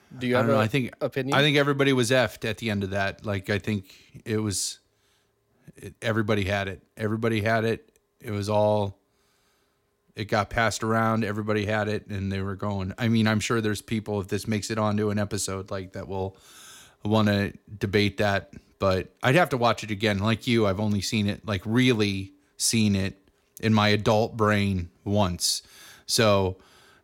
do you have I, don't know. I think opinion. I think everybody was effed at the end of that. Like I think it was. It, everybody had it. Everybody had it. It was all, it got passed around. Everybody had it and they were going. I mean, I'm sure there's people, if this makes it onto an episode, like that will want to debate that, but I'd have to watch it again. Like you, I've only seen it, like really seen it in my adult brain once. So